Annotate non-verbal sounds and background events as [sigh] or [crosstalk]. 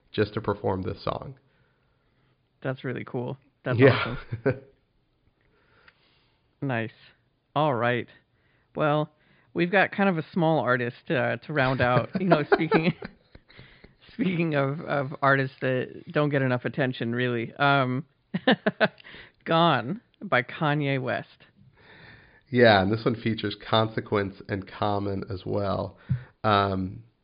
just to perform this song. That's really cool. That's yeah. awesome. [laughs] Nice. All right. Well, we've got kind of a small artist uh, to round out. You know, speaking [laughs] speaking of, of artists that don't get enough attention, really. Um, [laughs] "Gone" by Kanye West. Yeah, and this one features Consequence and Common as well. Um,